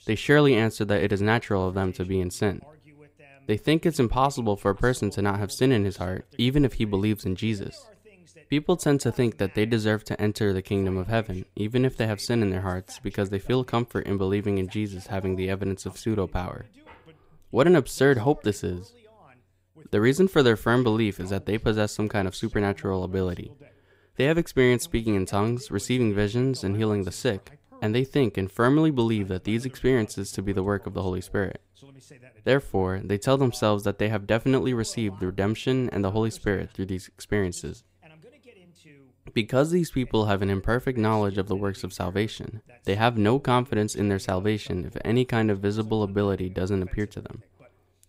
They surely answer that it is natural of them to be in sin. They think it's impossible for a person to not have sin in his heart even if he believes in Jesus. People tend to think that they deserve to enter the kingdom of heaven even if they have sin in their hearts because they feel comfort in believing in Jesus having the evidence of pseudo power. What an absurd hope this is! The reason for their firm belief is that they possess some kind of supernatural ability. They have experienced speaking in tongues, receiving visions, and healing the sick, and they think and firmly believe that these experiences to be the work of the Holy Spirit. Therefore, they tell themselves that they have definitely received the redemption and the Holy Spirit through these experiences. Because these people have an imperfect knowledge of the works of salvation, they have no confidence in their salvation if any kind of visible ability doesn't appear to them.